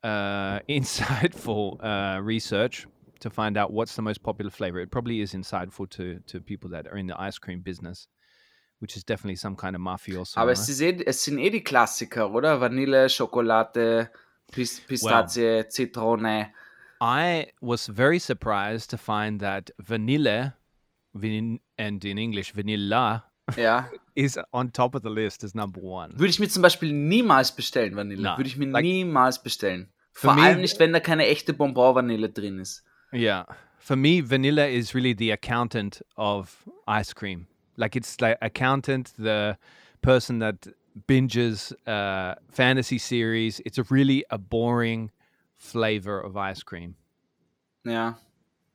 insightful uh, research to find out what's the most popular flavor. It probably is insightful to, to people that are in the ice cream business, which is definitely some kind of mafia. but it's it it's classic, right? vanilla, chocolate, pistachio, citrone. I was very surprised to find that vanilla, vin- and in English vanilla. Yeah. Is on top of the list as number one. Would buy vanilla? I would never vanilla. there's no vanilla in it. Yeah, for me, vanilla is really the accountant of ice cream. Like it's like accountant, the person that binges uh, fantasy series. It's a really a boring flavor of ice cream. Yeah.